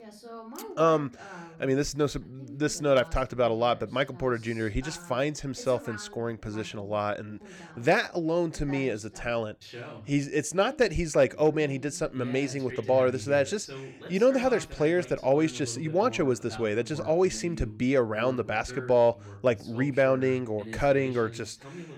Um. I mean, this is no this note I've talked about a lot, but Michael Porter Jr. He just finds himself in scoring position a lot, and that alone to me is a talent. He's it's not that he's like oh man, he did something amazing with the ball or this or that. It's just you know how there's players that always just you to was this way that just always seem to be around the basketball like rebounding or cutting or just